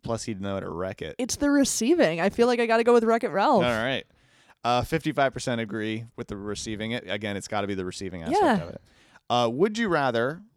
plus he'd know how to wreck it it's the receiving i feel like i gotta go with wreck ralph all right uh, 55% agree with the receiving it again it's gotta be the receiving aspect yeah. of it uh, would you rather